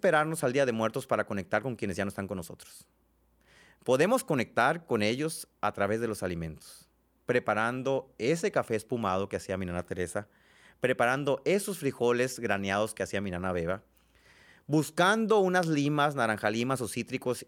al Día de Muertos para conectar con quienes ya no están con nosotros? Podemos conectar con ellos a través de los alimentos, preparando ese café espumado que hacía mi nana Teresa. Preparando esos frijoles graneados que hacía mi nana Beba, buscando unas limas, naranjalimas o cítricos